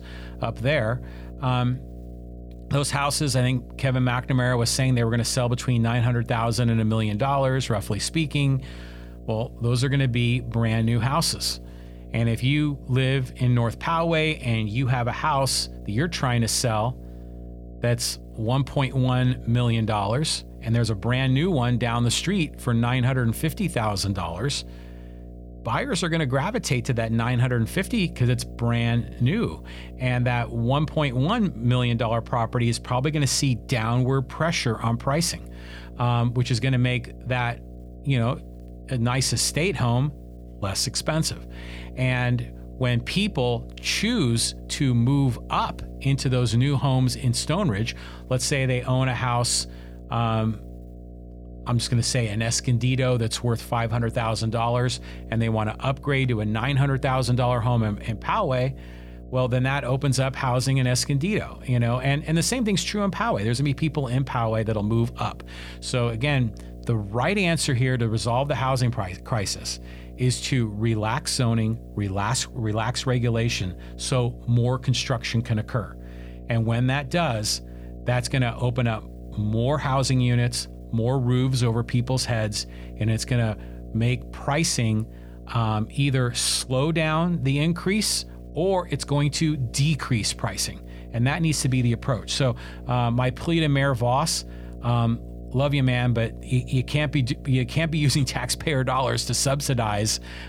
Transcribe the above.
up there. Um, those houses, I think Kevin McNamara was saying they were gonna sell between 900,000 and a million dollars, roughly speaking. Well, those are gonna be brand new houses. And if you live in North Poway and you have a house that you're trying to sell that's 1.1 million dollars, and there's a brand new one down the street for $950,000, buyers are going to gravitate to that 950 because it's brand new. And that 1.1 million dollar property is probably going to see downward pressure on pricing, um, which is going to make that, you know, a nice estate home, less expensive. And when people choose to move up into those new homes in Stone Ridge, let's say they own a house, um, I'm just gonna say an Escondido that's worth $500,000 and they wanna upgrade to a $900,000 home in, in Poway, well, then that opens up housing in Escondido, you know? And, and the same thing's true in Poway. There's gonna be people in Poway that'll move up. So again, the right answer here to resolve the housing pr- crisis is to relax zoning, relax, relax regulation, so more construction can occur, and when that does, that's going to open up more housing units, more roofs over people's heads, and it's going to make pricing um, either slow down the increase or it's going to decrease pricing, and that needs to be the approach. So, uh, my plea to Mayor Voss. Um, Love you, man, but you can't be you can't be using taxpayer dollars to subsidize